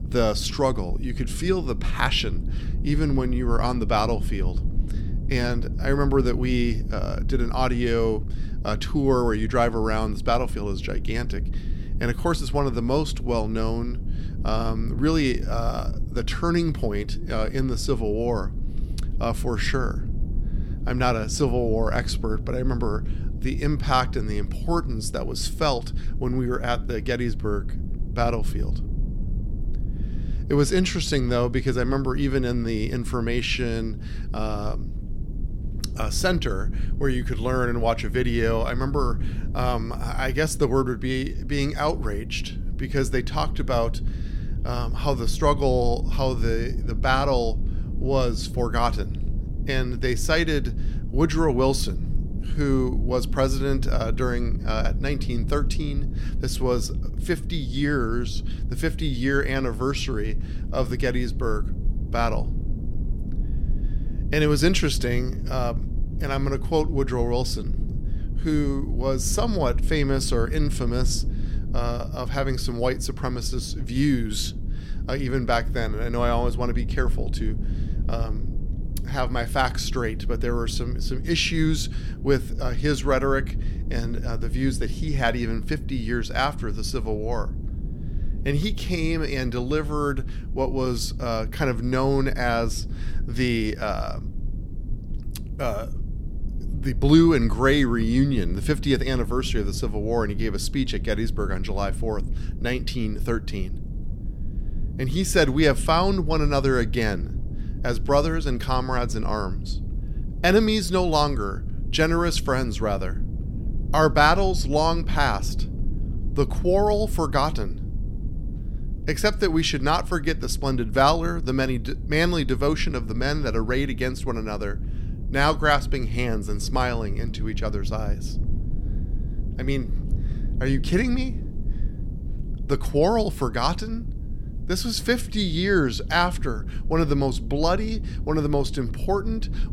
the struggle. You could feel the passion even when you were on the battlefield. And I remember that we uh, did an audio a tour where you drive around this battlefield is gigantic and of course it's one of the most well known um, really uh, the turning point uh, in the civil war uh, for sure i'm not a civil war expert but i remember the impact and the importance that was felt when we were at the gettysburg battlefield it was interesting though because i remember even in the information um, Center where you could learn and watch a video. I remember, um, I guess the word would be being outraged because they talked about um, how the struggle, how the, the battle was forgotten. And they cited Woodrow Wilson, who was president uh, during uh, 1913. This was 50 years, the 50 year anniversary of the Gettysburg Battle. And it was interesting, um, and I'm going to quote Woodrow Wilson, who was somewhat famous or infamous uh, of having some white supremacist views uh, even back then. And I know I always want to be careful to um, have my facts straight, but there were some, some issues with uh, his rhetoric and uh, the views that he had even 50 years after the Civil War. And he came and delivered what was uh, kind of known as the uh, uh, the blue and gray reunion, the fiftieth anniversary of the Civil War. And he gave a speech at Gettysburg on July fourth, nineteen thirteen. And he said, "We have found one another again, as brothers and comrades in arms, enemies no longer, generous friends rather. Our battles long past, the quarrel forgotten." except that we should not forget the splendid valor the many de- manly devotion of the men that arrayed against one another now grasping hands and smiling into each other's eyes. I mean, are you kidding me? The quarrel forgotten? This was 50 years after one of the most bloody, one of the most important,